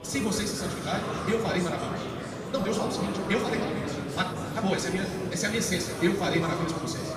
se vocês se santificarem, eu farei maravilhas. Não, Deus fala o seguinte: eu farei maravilhas. Fato. Acabou, essa é a minha, essa é a minha essência. Eu farei maravilhas com vocês.